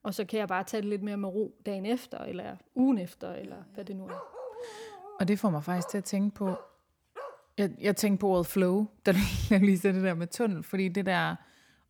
Og så kan jeg bare tage det lidt mere med ro dagen efter, eller ugen efter, mm. eller hvad ja. det nu er. Og det får mig faktisk til at tænke på, jeg, jeg tænker på ordet flow, der du lige sagde det der med tunnel. Fordi det der